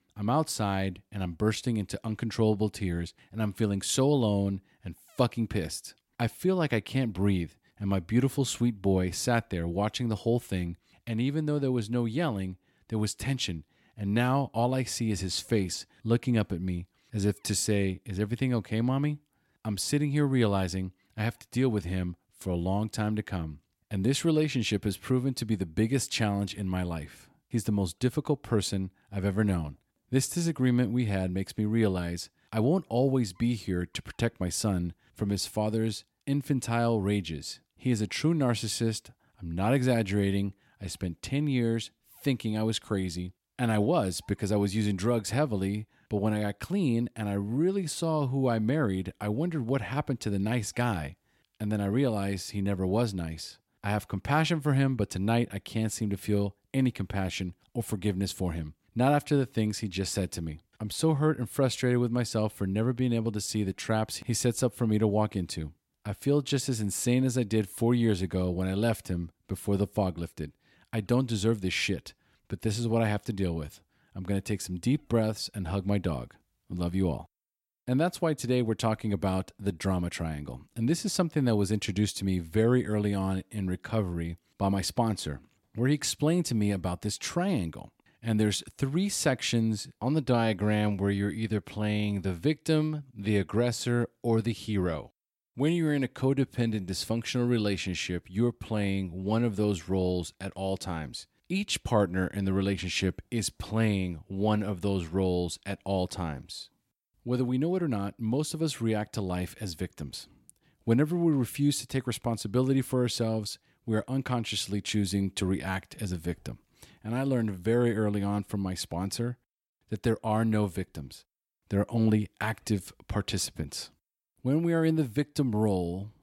I'm outside and I'm bursting into uncontrollable tears and I'm feeling so alone and fucking pissed. I feel like I can't breathe, and my beautiful, sweet boy sat there watching the whole thing. And even though there was no yelling, there was tension. And now all I see is his face looking up at me as if to say, Is everything okay, Mommy? I'm sitting here realizing I have to deal with him for a long time to come. And this relationship has proven to be the biggest challenge in my life. He's the most difficult person I've ever known. This disagreement we had makes me realize I won't always be here to protect my son from his father's infantile rages. He is a true narcissist. I'm not exaggerating. I spent 10 years thinking I was crazy. And I was because I was using drugs heavily. But when I got clean and I really saw who I married, I wondered what happened to the nice guy. And then I realized he never was nice. I have compassion for him, but tonight I can't seem to feel any compassion or forgiveness for him. Not after the things he just said to me. I'm so hurt and frustrated with myself for never being able to see the traps he sets up for me to walk into. I feel just as insane as I did four years ago when I left him before the fog lifted. I don't deserve this shit, but this is what I have to deal with. I'm gonna take some deep breaths and hug my dog. I love you all. And that's why today we're talking about the drama triangle. And this is something that was introduced to me very early on in recovery by my sponsor, where he explained to me about this triangle. And there's three sections on the diagram where you're either playing the victim, the aggressor, or the hero. When you're in a codependent, dysfunctional relationship, you're playing one of those roles at all times. Each partner in the relationship is playing one of those roles at all times. Whether we know it or not, most of us react to life as victims. Whenever we refuse to take responsibility for ourselves, we are unconsciously choosing to react as a victim. And I learned very early on from my sponsor that there are no victims, there are only active participants. When we are in the victim role,